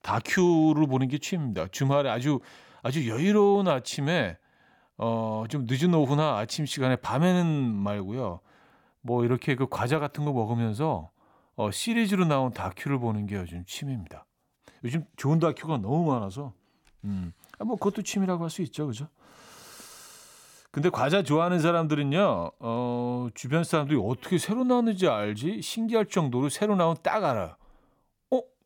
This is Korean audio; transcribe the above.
다큐를 보는 게 취미입니다. 주말에 아주 아주 여유로운 아침에 어좀 늦은 오후나 아침 시간에 밤에는 말고요 뭐 이렇게 그 과자 같은 거 먹으면서 어 시리즈로 나온 다큐를 보는 게 요즘 취미입니다. 요즘 좋은 다큐가 너무 많아서 음뭐 아, 그것도 취미라고 할수 있죠, 그죠 근데 과자 좋아하는 사람들은요, 어, 주변 사람들이 어떻게 새로 나오는지 알지 신기할 정도로 새로 나온 딱 알아요. 어,